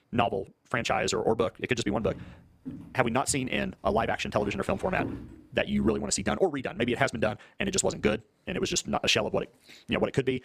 novel franchise or, or book? It could just be one book. Have we not seen in a live action television or film format that you really want to see done or redone? Maybe it has been done and it just wasn't good, and it was just not a shell of what it, you know, what it could be.